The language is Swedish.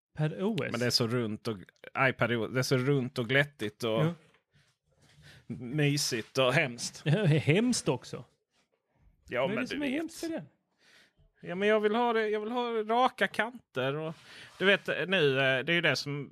Men det är, så runt och, iPad, det är så runt och glättigt och ja. mysigt och hemskt. hemskt ja, men är, men det är hemskt också. Vad är det är hemskt i den? Ja, men jag vill ha, det, jag vill ha det, raka kanter. Och, du vet, nu, det är ju det som